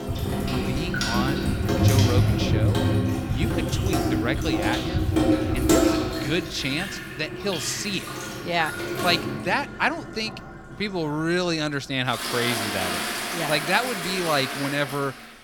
for being on Joe Rogan's show, you could tweet directly at him and there's a good chance that he'll see it. Yeah. Like that, I don't think people really understand how crazy that is. Yeah. Like that would be like whenever